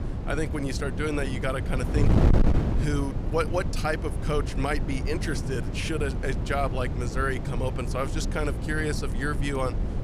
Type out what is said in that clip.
I think when you start doing that, you got to kind of think who, what, what type of coach might be interested. In should a, a job like Missouri come open? So I was just kind of curious of your view on,